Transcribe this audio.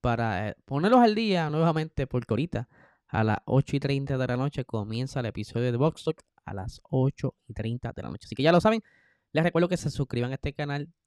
para eh, ponerlos al día nuevamente, porque ahorita a las 8 y 30 de la noche comienza el episodio de Box Talk a las 8 y 30 de la noche. Así que ya lo saben, les recuerdo que se suscriban a este canal.